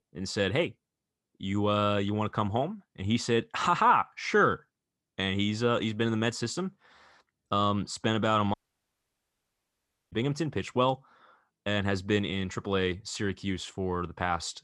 and said, Hey, you, uh, you want to come home? And he said, Ha ha, sure. And he's, uh, he's been in the Mets system, um, spent about a month, Binghamton, pitched well, and has been in AAA Syracuse for the past